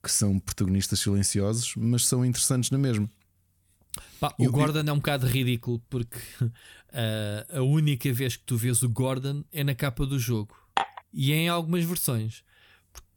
que são protagonistas silenciosos, mas são interessantes na mesma. Pá, o Eu Gordon digo... é um bocado ridículo, porque uh, a única vez que tu vês o Gordon é na capa do jogo, e é em algumas versões.